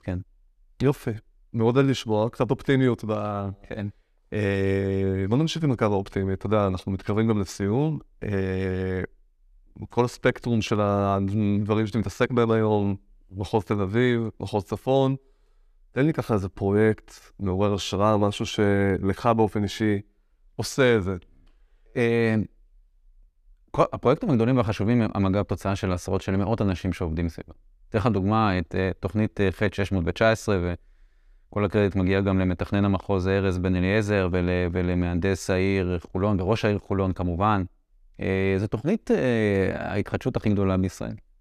כן. יופי, מאוד על לשמוע, קצת אופטימיות ב... כן. אה... בוא נמשיך עם הרכבה אופטימית, אתה יודע, אנחנו מתקרבים גם לסיום. אה... כל הספקטרום של הדברים שאתה מתעסק בהם היום, מחוז תל אביב, מחוז צפון, תן לי ככה איזה פרויקט מעורר השראה, משהו שלך באופן אישי עושה את זה. Uh, הפרויקטים הגדולים והחשובים הם אגב תוצאה של עשרות של מאות אנשים שעובדים סביבה. אתן לך דוגמה את uh, תוכנית פט uh, 619, וכל הקרדיט מגיע גם למתכנן המחוז ארז בן אליעזר ול, ולמהנדס העיר חולון, וראש העיר חולון כמובן. Uh, זו תוכנית uh, ההתחדשות הכי גדולה בישראל.